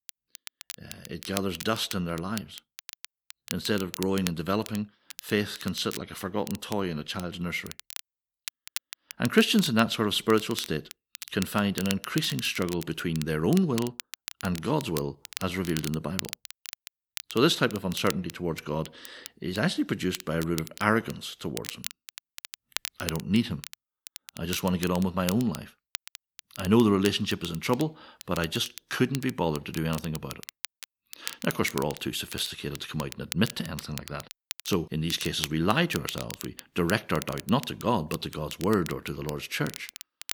uh, it gathers dust in their lives instead of growing and developing. Faith can sit like a forgotten toy in a child's nursery. And Christians in that sort of spiritual state can find an increasing struggle between their own will and God's will as revealed in the Bible. So this type of uncertainty towards God is actually produced by a root of arrogance towards Him. I don't need Him. I just want to get on with my own life. I know the relationship is in trouble, but I just couldn't be bothered to do anything about it. Now, of course, we're all too sophisticated to come out and admit to anything like that. So, in these cases, we lie to ourselves. We direct our doubt not to God, but to God's word or to the Lord's church.